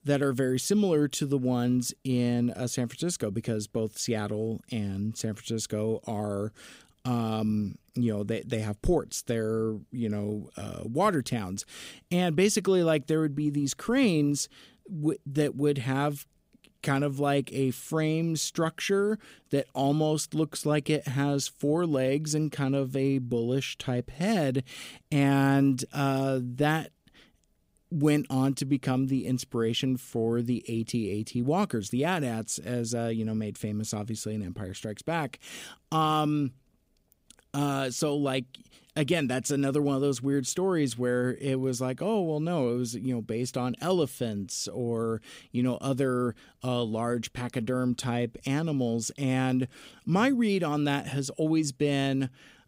that are very similar to the ones in uh, San Francisco because both Seattle and San Francisco are um, you know they they have ports they're you know uh, water towns and basically like there would be these cranes w- that would have, Kind of like a frame structure that almost looks like it has four legs and kind of a bullish type head, and uh, that went on to become the inspiration for the AT-AT walkers, the AT-ATs, as uh, you know, made famous, obviously, in Empire Strikes Back. Um, uh, so, like, again, that's another one of those weird stories where it was like, oh, well, no, it was, you know, based on elephants or, you know, other uh, large pachyderm type animals. And my read on that has always been,